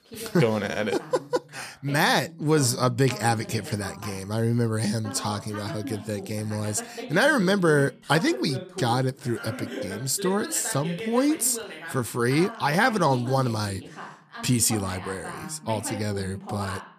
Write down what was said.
Just going at it. Matt was a big advocate for that game. I remember him talking about how good that game was. And I remember I think we got it through Epic Game Store at some points for free. I have it on one of my PC libraries altogether, but